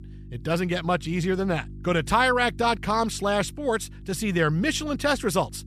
It doesn't get much easier than that. Go to TireRack.com slash sports to see their Michelin test results,